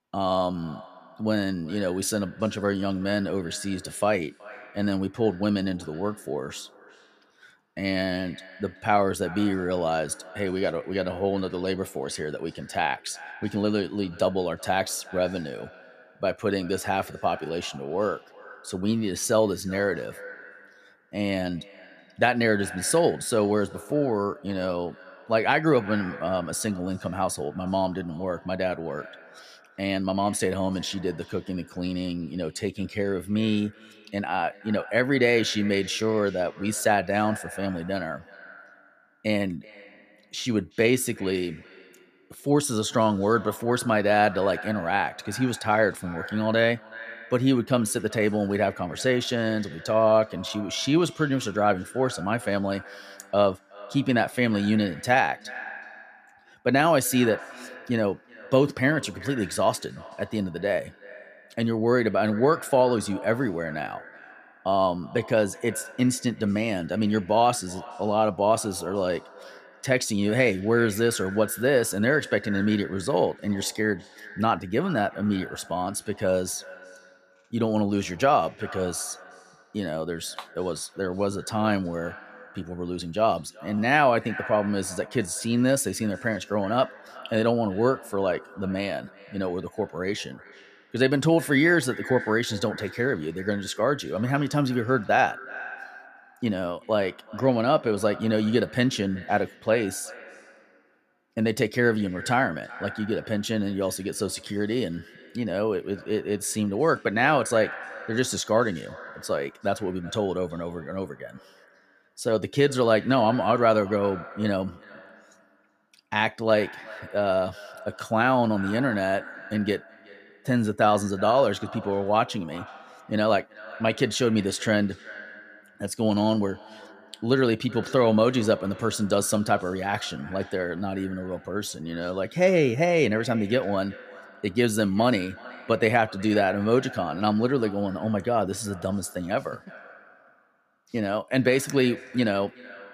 Um, when you know we sent a bunch of our young men overseas to fight, and then we pulled women into the workforce, and the powers that be realized hey we got a, we got a whole another labor force here that we can tax. We can literally double our tax revenue by putting this half of the population to work, so we need to sell this narrative, and that narrative's been sold so whereas before, you know, like I grew up in um, a single income household, my mom didn't work, my dad worked. And my mom stayed home and she did the cooking, the cleaning, you know, taking care of me. And I, you know, every day she made sure that we sat down for family dinner. And she would basically force is a strong word, but force my dad to like interact because he was tired from working all day. But he would come sit at the table and we'd have conversations and we'd talk. And she was, she was pretty much a driving force in my family of keeping that family unit intact. But now I see that, you know both parents are completely exhausted at the end of the day and you're worried about and work follows you everywhere now um, because it's instant demand i mean your bosses a lot of bosses are like texting you hey where's this or what's this and they're expecting an immediate result and you're scared not to give them that immediate response because you don't want to lose your job because you know there's it was there was a time where people were losing jobs. And now I think the problem is is that kids have seen this, they've seen their parents growing up and they don't want to work for like the man, you know, or the corporation. Cuz they've been told for years that the corporations don't take care of you. They're going to discard you. I mean, how many times have you heard that? You know, like growing up it was like, you know, you get a pension at a place and they take care of you in retirement. Like you get a pension and you also get social security and, you know, it it, it seemed to work. But now it's like they're just discarding you. It's like that's what we've been told over and over and over again. So the kids are like, no, I'm. I'd rather go, you know, act like uh, a clown on the internet and get tens of thousands of dollars because people are watching me. You know, like my kids showed me this trend that's going on where literally people throw emojis up and the person does some type of reaction, like they're not even a real person. You know, like hey, hey, and every time they get one, it gives them money, but they have to do that emoji con. And I'm literally going, oh my god, this is the dumbest thing ever you know and basically you know